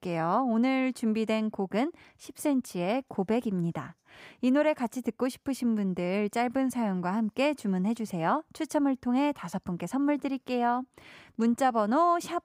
오늘 준비된 곡은 10cm의 고백입니다. 이 노래 같이 듣고 싶으신 분들 짧은 사연과 함께 주문해주세요. 추첨을 통해 다섯 분께 선물 드릴게요. 문자번호,